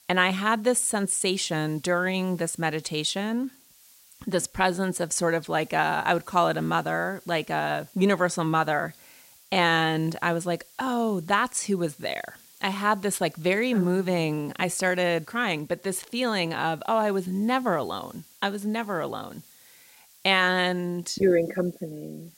And I had this sensation during this meditation this presence of sort of like a i would call it a mother like a universal mother and i was like oh that's who was there i had this like very moving i started crying but this feeling of oh i was never alone i was never alone and you were in company